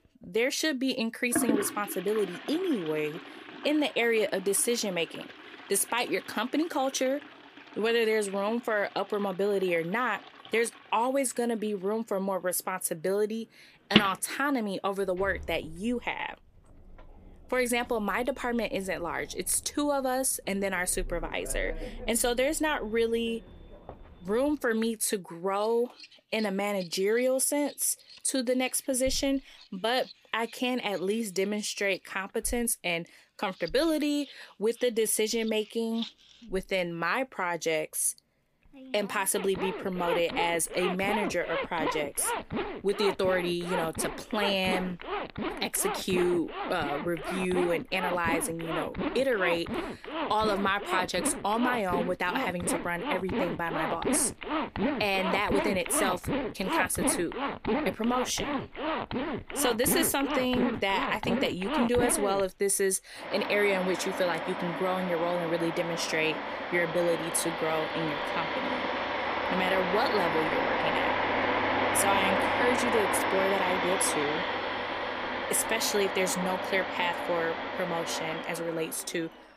there should be increasing responsibility anyway in the area of decision making. Despite your company culture, whether there's room for upper mobility or not, there's always going to be room for more responsibility and autonomy over the work that you have. For example, my department isn't large, it's two of us and then our supervisor. And so there's not really room for me to grow in a managerial sense to the next position but i can at least demonstrate competence and comfortability with the decision making within my projects and possibly be promoted as a manager of projects with the authority you know to plan execute uh, review and analyze and you know iterate all of my projects on my own without having to run everything by my boss and that within itself can constitute a promotion so this is something that i think that you can do as well if this is an area in which you feel like you can grow in your role and really demonstrate your ability to grow in your company no matter what level you're working at so i encourage you to explore that idea too especially if there's no clear path for promotion as it relates to